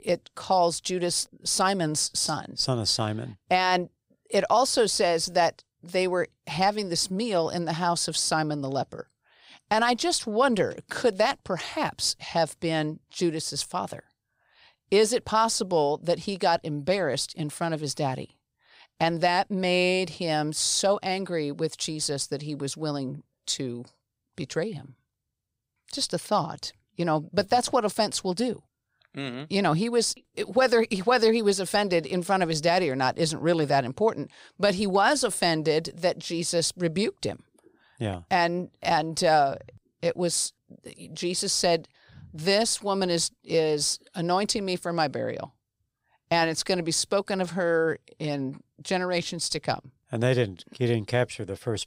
it calls Judas Simon's son, son of Simon, and it also says that they were having this meal in the house of Simon the leper. And I just wonder, could that perhaps have been Judas's father? Is it possible that he got embarrassed in front of his daddy, and that made him so angry with Jesus that he was willing to betray him? Just a thought, you know. But that's what offense will do. Mm-hmm. You know, he was whether he, whether he was offended in front of his daddy or not isn't really that important. But he was offended that Jesus rebuked him. Yeah, and and uh, it was Jesus said, "This woman is is anointing me for my burial, and it's going to be spoken of her in generations to come." And they didn't—he didn't capture the first